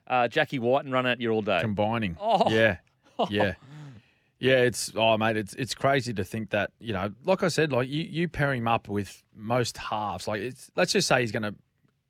uh, Jackie White and run out here all day combining. Oh, yeah. Yeah, yeah, it's oh mate, it's it's crazy to think that you know, like I said, like you you pair him up with most halves. Like it's, let's just say he's going to